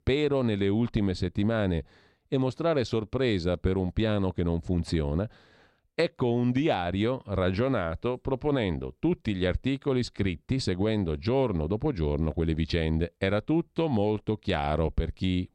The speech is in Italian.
pero nelle ultime settimane e mostrare sorpresa per un piano che non funziona, ecco un diario ragionato proponendo tutti gli articoli scritti seguendo giorno dopo giorno quelle vicende. Era tutto molto chiaro per chi